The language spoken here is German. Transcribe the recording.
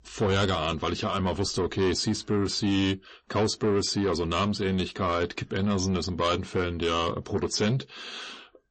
vorher geahnt, weil ich ja einmal wusste, okay, Seaspiracy, Cowspiracy, also Namensähnlichkeit, Kip Anderson ist in beiden Fällen der Produzent,